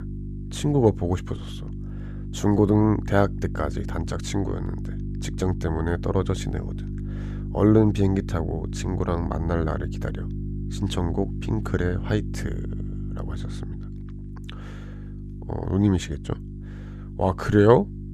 친구가 보고 싶어졌어 중고등 대학 때까지 단짝 친구였는데 직장 때문에 떨어져 지내거든 얼른 비행기 타고 친구랑 만날 날을 기다려 신청곡 핑클의 화이트라고 하셨습니다 어 누님이시겠죠 와 그래요